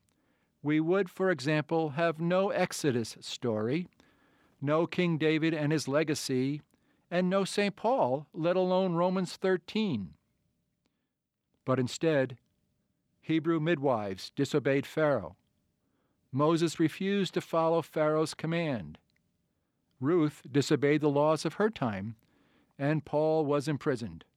we would, for example, have no Exodus story, no King David and his legacy, and no St. Paul, let alone Romans 13. But instead, Hebrew midwives disobeyed Pharaoh. Moses refused to follow Pharaoh's command. Ruth disobeyed the laws of her time, and Paul was imprisoned.